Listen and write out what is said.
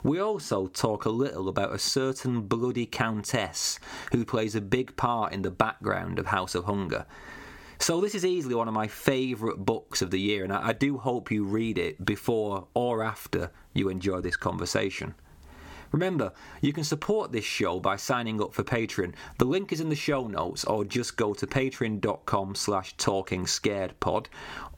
we also talk a little about a certain bloody countess who plays a big part in the background of house of hunger so this is easily one of my favorite books of the year and i do hope you read it before or after you enjoy this conversation remember you can support this show by signing up for patreon the link is in the show notes or just go to patreon.com slash talking scared pod